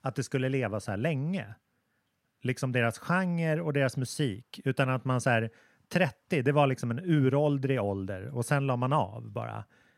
att det skulle leva så här länge. Liksom deras genre och deras musik utan att man så här 30, det var liksom en uråldrig ålder och sen la man av bara.